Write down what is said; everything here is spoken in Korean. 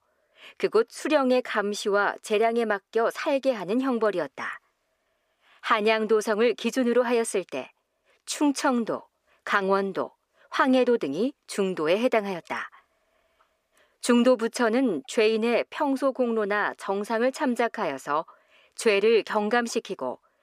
그곳 수령의 감시와 재량에 맡겨 살게 하는 형벌이었다. 한양 도성을 기준으로 하였을 때 충청도, 강원도. 황해도 등이 중도에 해당하였다. 중도부처는 죄인의 평소 공로나 정상을 참작하여서 죄를 경감시키고